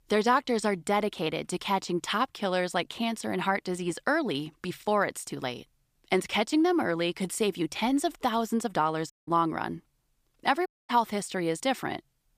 Their doctors are dedicated to catching top killers like cancer and heart disease early before it's too late. And catching them early could save you tens of thousands of dollars long run. Everyone's health history is different,